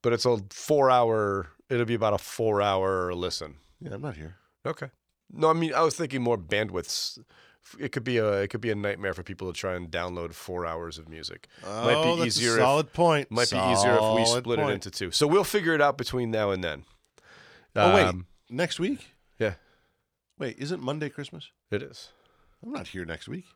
But it's a four-hour. It'll be about a four-hour listen. Yeah, I'm not here. Okay. No, I mean, I was thinking more bandwidths. It could be a, it could be a nightmare for people to try and download four hours of music. Oh, might be that's easier a solid if, point. Might solid be easier if we split point. it into two. So we'll figure it out between now and then. Oh um, wait, next week? Yeah. Wait, isn't Monday Christmas? It is. I'm not here next week.